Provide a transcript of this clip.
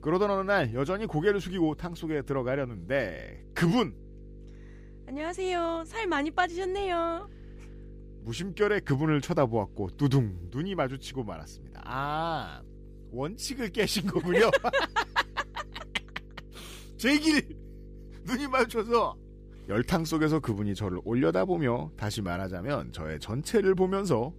그러던 어느 날 여전히 고개를 숙이고 탕 속에 들어가려는데 그분! 안녕하세요. 살 많이 빠지셨네요. 무심결에 그분을 쳐다보았고 두둥, 눈이 마주치고 말았습니다. 아, 원칙을 깨신 거군요. 제 길! 눈이 맞춰서! 열탕 속에서 그분이 저를 올려다 보며, 다시 말하자면, 저의 전체를 보면서